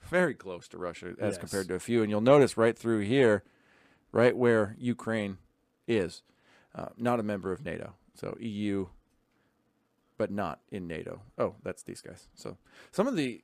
very close to Russia as yes. compared to a few. And you'll notice right through here, right where Ukraine is, uh, not a member of NATO. So, EU. But not in NATO. Oh, that's these guys. So some of the